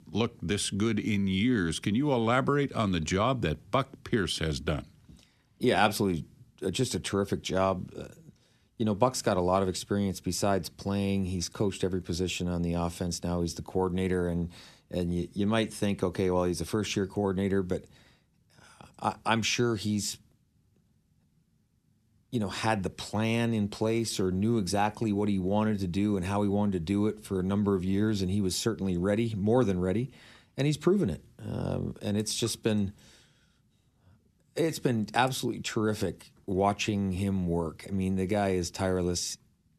looked this good in years. Can you elaborate on the job that Buck Pierce has done? yeah absolutely just a terrific job uh, you know buck's got a lot of experience besides playing he's coached every position on the offense now he's the coordinator and and you, you might think okay well he's a first year coordinator but I, i'm sure he's you know had the plan in place or knew exactly what he wanted to do and how he wanted to do it for a number of years and he was certainly ready more than ready and he's proven it um, and it's just been it's been absolutely terrific watching him work. I mean, the guy is tireless.